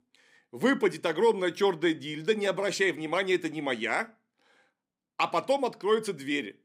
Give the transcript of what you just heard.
выпадет огромная черная дильда. Не обращай внимания, это не моя. А потом откроется дверь.